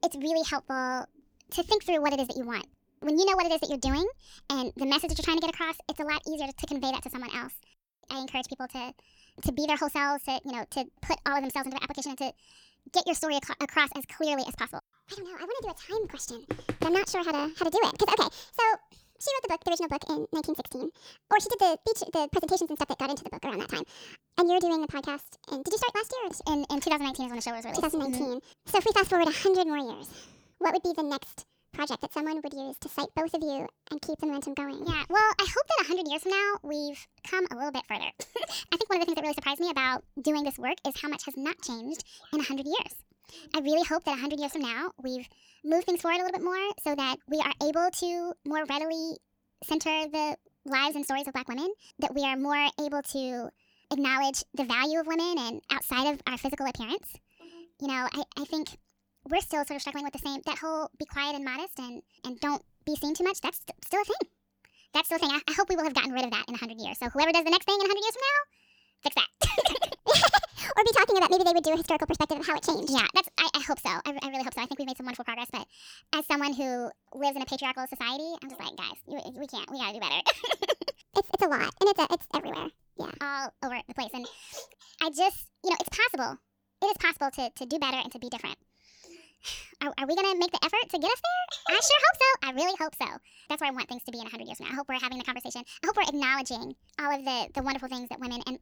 it's really helpful to think through what it is that you want. When you know what it is that you're doing, and the message that you're trying to get across it's a lot easier to, to convey that to someone else i encourage people to to be their whole selves to you know to put all of themselves into the application and to get your story ac- across as clearly as possible. i don't know i want to do a time question but i'm not sure how to how to do it because okay so she wrote the book the original book in nineteen sixteen. Or she did the beach, the presentations and stuff that got into the book around that time, and you're doing the podcast. And did you start last year? or this year? In in 2019 is when the show was released. 2019. Mm-hmm. So if we fast forward a hundred more years, what would be the next project that someone would use to cite both of you and keep the momentum going? Yeah. Well, I hope that a hundred years from now we've. Come a little bit further. I think one of the things that really surprised me about doing this work is how much has not changed in a hundred years. I really hope that a hundred years from now, we've moved things forward a little bit more so that we are able to more readily center the lives and stories of Black women, that we are more able to acknowledge the value of women and outside of our physical appearance mm-hmm. you know I I think we're still sort of struggling with the same that whole be quiet and modest and and don't be seen too much that's st- still a thing. that's still a thing. I, I hope we will have gotten rid of that in a hundred years. So whoever does the next thing in a hundred years from now fix that. yeah or be talking about maybe they would do a historical perspective of how it changed, yeah that's i I hope so i re- I really hope so. I think we've made some wonderful progress, but as someone who lives in a patriarchal society, I'm just like, guys, you we can't we gotta do better it's it's a lot, and it's a it's everywhere, yeah, all over the place, and I just you know it's possible it is possible to to do better and to be different are, are we gonna make the effort to get us there i sure hope so i really hope so that's where i want things to be in 100 years from now i hope we're having the conversation i hope we're acknowledging all of the the wonderful things that women and